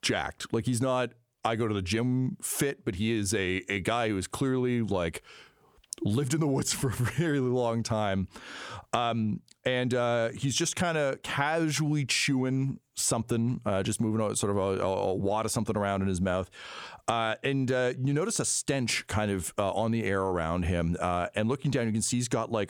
jacked. Like he's not. I go to the gym, fit, but he is a a guy who has clearly like lived in the woods for a very really long time, um, and uh, he's just kind of casually chewing something uh just moving sort of a, a, a wad of something around in his mouth uh and uh you notice a stench kind of uh, on the air around him uh and looking down you can see he's got